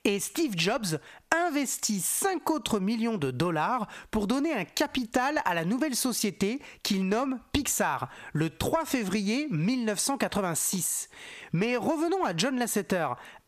et Steve Jobs investit 5 autres millions de dollars pour donner un capital à la nouvelle société qu'il nomme Pixar le 3 février 1986. Mais revenons à John Lasseter,